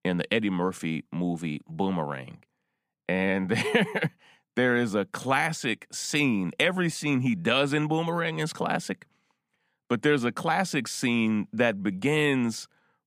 in the Eddie Murphy movie Boomerang. And there, there is a classic scene. Every scene he does in Boomerang is classic. But there's a classic scene that begins